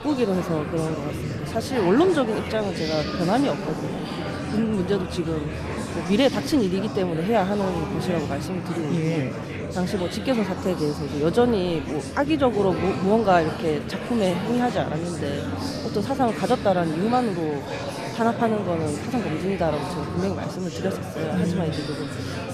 해서 그런 것 같습니다 사실 원론적인 입장은 제가 변함이 없거든요 고, 군 문제도 지금 뭐~ 미래에 닥친 일이기 때문에 해야 하는 것이라고 말씀을 드리고 있고 예. 당시 뭐~ 직개선 사태에 대해서도 여전히 뭐~ 악의적으로 무, 무언가 이렇게 작품에 행위하지 않았는데 어떤 사상을 가졌다라는 이유만으로 탄압하는 거는 사상 검증이다라고 제가 분명히 말씀을 드렸었어요. 음. 하지만 이제 조금